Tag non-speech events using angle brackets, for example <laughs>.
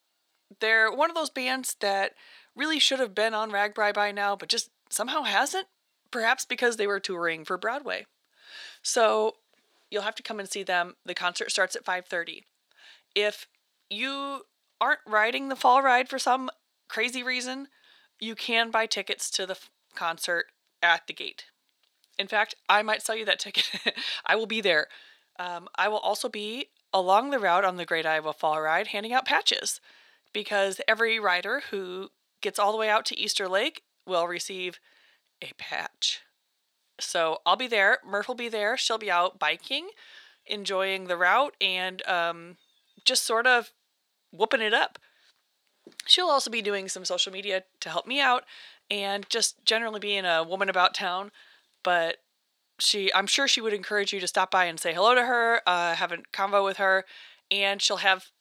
They're one of those bands that really should have been on Ragbride by now but just somehow hasn't, perhaps because they were touring for Broadway. So you'll have to come and see them the concert starts at 5.30 if you aren't riding the fall ride for some crazy reason you can buy tickets to the f- concert at the gate in fact i might sell you that ticket <laughs> i will be there um, i will also be along the route on the great iowa fall ride handing out patches because every rider who gets all the way out to easter lake will receive a patch so I'll be there. Murph will be there. She'll be out biking, enjoying the route and um, just sort of whooping it up. She'll also be doing some social media to help me out and just generally being a woman about town, but she, I'm sure she would encourage you to stop by and say hello to her, uh, have a convo with her, and she'll have